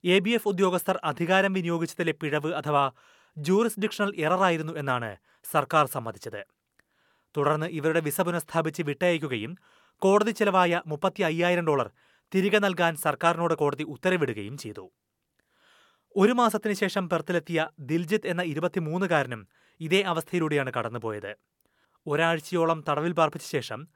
A B F ഉദ്യോഗസ്ഥർ അധികാരം വിനിയോഗിച്ചതിലെ പിഴവ് അഥവാ ജൂറിസ് ഡിക്ഷണൽ എററായിരുന്നു എന്നാണ് സർക്കാർ സമ്മതിച്ചത് തുടർന്ന് ഇവരുടെ വിസ പുനഃസ്ഥാപിച്ച് വിട്ടയക്കുകയും കോടതി ചെലവായ മുപ്പത്തി അയ്യായിരം ഡോളർ തിരികെ നൽകാൻ സർക്കാരിനോട് കോടതി ഉത്തരവിടുകയും ചെയ്തു ഒരു ശേഷം പെർത്തിലെത്തിയ ദിൽജിത്ത് എന്ന ഇരുപത്തിമൂന്നുകാരനും ഇതേ അവസ്ഥയിലൂടെയാണ് കടന്നുപോയത് ഒരാഴ്ചയോളം തടവിൽ പാർപ്പിച്ച ശേഷം